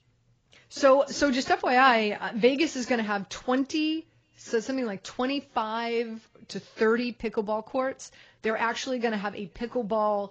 So, so just FYI, Vegas is going to have twenty, so something like twenty-five to thirty pickleball courts. They're actually going to have a pickleball